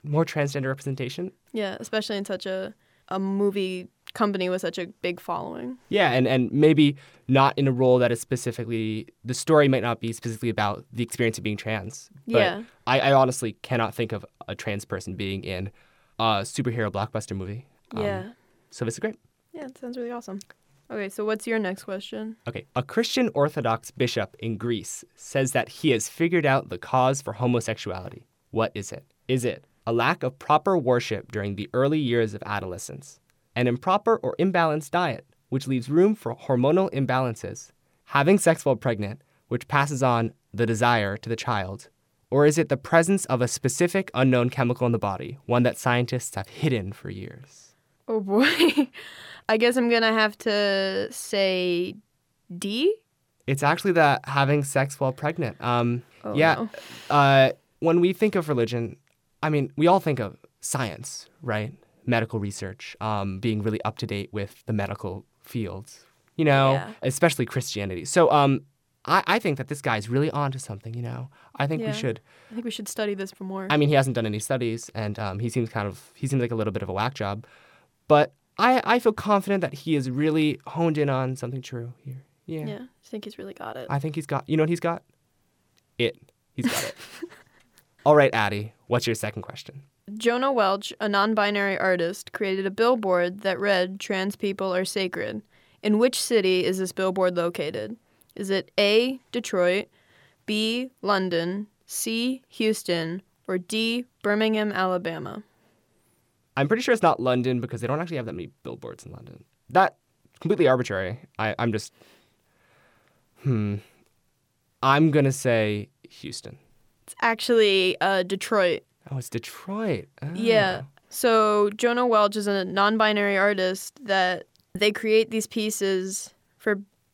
more transgender representation. Yeah, especially in such a. A movie company with such a big following. Yeah, and, and maybe not in a role that is specifically, the story might not be specifically about the experience of being trans. But yeah. I, I honestly cannot think of a trans person being in a superhero blockbuster movie. Yeah. Um, so this is great. Yeah, it sounds really awesome. Okay, so what's your next question? Okay, a Christian Orthodox bishop in Greece says that he has figured out the cause for homosexuality. What is it? Is it? A lack of proper worship during the early years of adolescence, an improper or imbalanced diet, which leaves room for hormonal imbalances, having sex while pregnant, which passes on the desire to the child, or is it the presence of a specific unknown chemical in the body, one that scientists have hidden for years? Oh boy, I guess I'm gonna have to say D? It's actually that having sex while pregnant. Um, oh, yeah. No. Uh, when we think of religion, I mean, we all think of science, right? Medical research um, being really up to date with the medical fields, you know. Yeah. Especially Christianity. So, um, I, I think that this guy is really onto something, you know. I think yeah. we should. I think we should study this for more. I mean, he hasn't done any studies, and um, he seems kind of—he seems like a little bit of a whack job. But I, I feel confident that he is really honed in on something true here. Yeah. Yeah. I think he's really got it. I think he's got. You know what he's got? It. He's got it. All right, Addie, what's your second question? Jonah Welch, a non binary artist, created a billboard that read, Trans People Are Sacred. In which city is this billboard located? Is it A, Detroit, B, London, C, Houston, or D, Birmingham, Alabama? I'm pretty sure it's not London because they don't actually have that many billboards in London. That's completely arbitrary. I, I'm just, hmm. I'm going to say Houston. It's actually uh, Detroit. Oh, it's Detroit. Oh. Yeah. So, Jonah Welch is a non binary artist that they create these pieces for